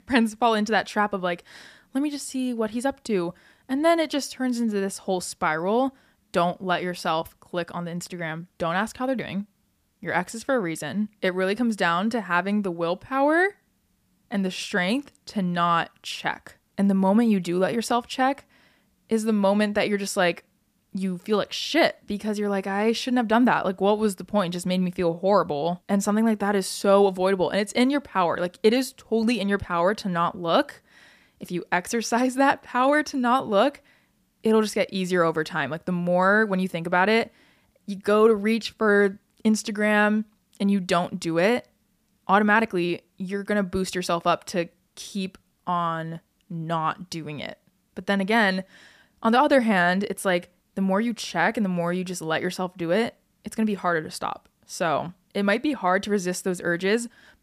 friends fall into that trap of, like, let me just see what he's up to. And then it just turns into this whole spiral. Don't let yourself click on the Instagram. Don't ask how they're doing. Your ex is for a reason. It really comes down to having the willpower and the strength to not check. And the moment you do let yourself check is the moment that you're just like, you feel like shit because you're like, I shouldn't have done that. Like, what was the point? It just made me feel horrible. And something like that is so avoidable. And it's in your power. Like, it is totally in your power to not look. If you exercise that power to not look, it'll just get easier over time. Like, the more when you think about it, you go to reach for Instagram and you don't do it, automatically you're gonna boost yourself up to keep on not doing it. But then again, on the other hand, it's like, the more you check and the more you just let yourself do it, it's gonna be harder to stop. So it might be hard to resist those urges,